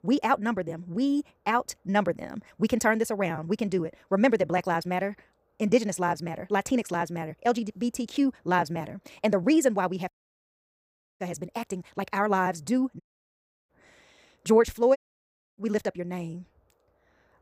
We outnumber them. We outnumber them. We can turn this around. We can do it. Remember that Black Lives Matter. Indigenous lives matter, Latinx lives matter, LGBTQ lives matter. And the reason why we have America has been acting like our lives do George Floyd, we lift up your name.